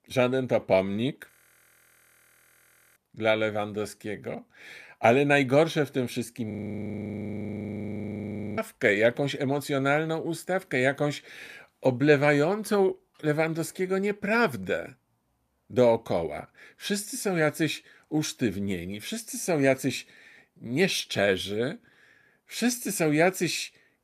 żaden to pomnik, dla Lewandowskiego, ale najgorsze w tym wszystkim ustawkę, jakąś emocjonalną ustawkę, jakąś oblewającą Lewandowskiego nieprawdę dookoła. Wszyscy są jacyś usztywnieni, wszyscy są jacyś nieszczerzy, wszyscy są jacyś.